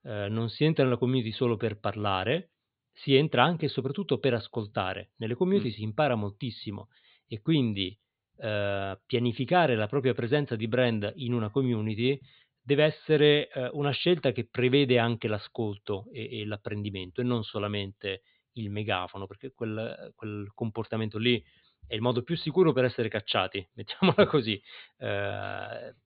non si entra nella community solo per parlare, si entra anche e soprattutto per ascoltare. Nelle community mm. si impara moltissimo e quindi eh, pianificare la propria presenza di brand in una community deve essere eh, una scelta che prevede anche l'ascolto e, e l'apprendimento e non solamente il megafono, perché quel, quel comportamento lì è il modo più sicuro per essere cacciati, mettiamola così. Eh,